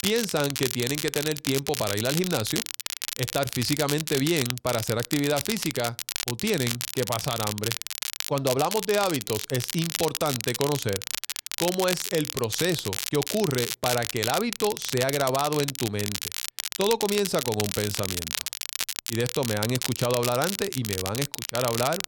Piensan que tienen que tener tiempo para ir al gimnasio, estar físicamente bien para hacer actividad física o tienen que pasar hambre. Cuando hablamos de hábitos es importante conocer cómo es el proceso que ocurre para que el hábito sea grabado en tu mente. Todo comienza con un pensamiento. Y de esto me han escuchado hablar antes y me van a escuchar hablar